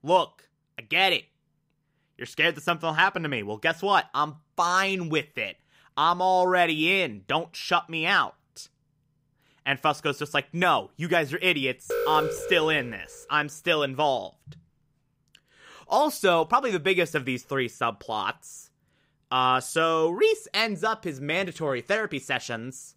look, I get it." You're scared that something will happen to me. Well, guess what? I'm fine with it. I'm already in. Don't shut me out. And Fusco's just like, no, you guys are idiots. I'm still in this, I'm still involved. Also, probably the biggest of these three subplots. Uh, so, Reese ends up his mandatory therapy sessions.